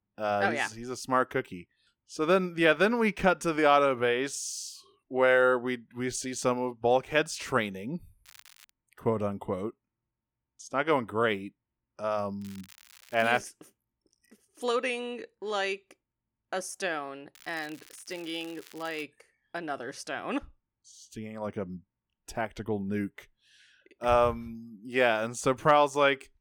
Uh oh, he's yeah. he's a smart cookie. So then yeah, then we cut to the Autobase. Where we we see some of bulkheads training, quote unquote, it's not going great, um, and that's f- floating like a stone and stinging like another stone, stinging like a tactical nuke, um yeah, and so prowl's like,